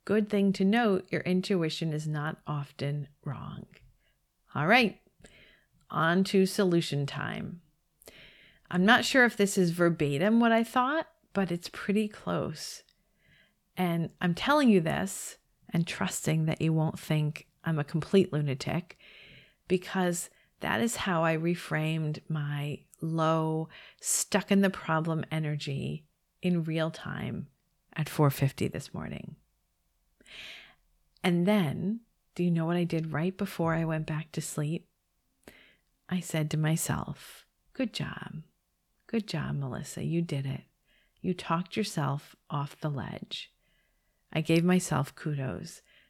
good thing to note, your intuition is not often wrong. All right, on to solution time. I'm not sure if this is verbatim what I thought, but it's pretty close. And I'm telling you this and trusting that you won't think I'm a complete lunatic because that is how I reframed my low, stuck in the problem energy in real time at 4:50 this morning. And then, do you know what I did right before I went back to sleep? I said to myself, "Good job. Good job, Melissa. You did it. You talked yourself off the ledge." I gave myself kudos,